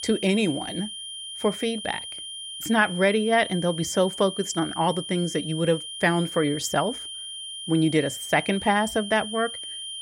to anyone for feedback. It's not ready yet, and they'll be so focused on all the things that you would have found for yourself when you did a second pass of that work